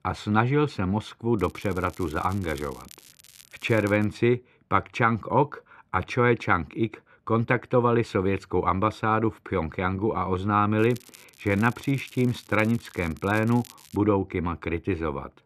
a snažil se Moskvu do převratu zaangažovat. V červenci pak Chang Ok a Choe Chang Ik kontaktovali sovětskou ambasádu v Pyongyangu a oznámili, že na příštím stranickém plénu budou Kima kritizovat.